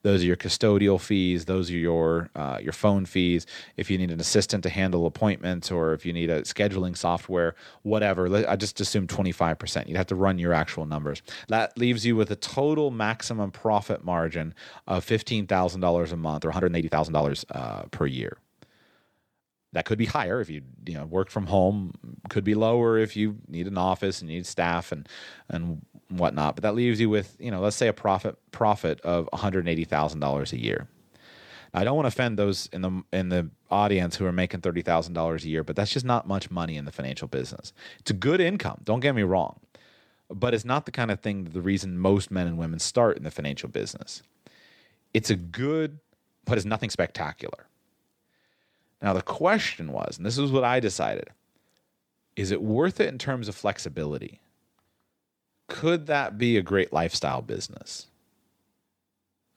Those are your custodial fees. Those are your uh, your phone fees. If you need an assistant to handle appointments, or if you need a scheduling software, whatever. I just assume twenty five percent. You'd have to run your actual numbers. That leaves you with a total maximum profit margin of fifteen thousand dollars a month, or one hundred and eighty thousand uh, dollars per. A year. That could be higher if you, you know, work from home. Could be lower if you need an office and you need staff and and whatnot. But that leaves you with you know let's say a profit profit of one hundred eighty thousand dollars a year. Now, I don't want to offend those in the in the audience who are making thirty thousand dollars a year, but that's just not much money in the financial business. It's a good income. Don't get me wrong, but it's not the kind of thing the reason most men and women start in the financial business. It's a good. But is nothing spectacular. Now the question was, and this is what I decided, is it worth it in terms of flexibility? Could that be a great lifestyle business?